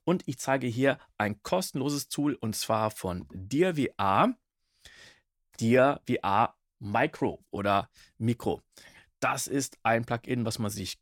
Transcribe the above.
und ich zeige hier ein kostenloses Tool und zwar von Dirva, VR. Dirva VR Micro oder Micro. Das ist ein Plugin, was man sich